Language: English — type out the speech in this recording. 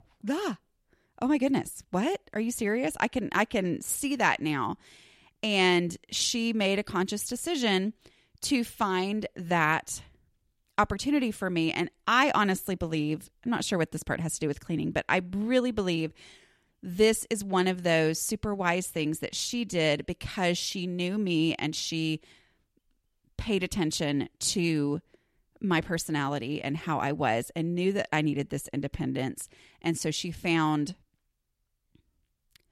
ah, oh my goodness. What? Are you serious? I can, I can see that now. And she made a conscious decision to find that. Opportunity for me. And I honestly believe, I'm not sure what this part has to do with cleaning, but I really believe this is one of those super wise things that she did because she knew me and she paid attention to my personality and how I was and knew that I needed this independence. And so she found